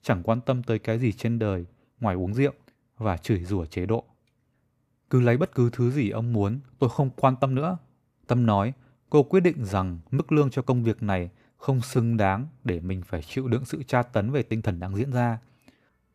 chẳng quan tâm tới cái gì trên đời ngoài uống rượu và chửi rủa chế độ cứ lấy bất cứ thứ gì ông muốn, tôi không quan tâm nữa. Tâm nói, cô quyết định rằng mức lương cho công việc này không xứng đáng để mình phải chịu đựng sự tra tấn về tinh thần đang diễn ra.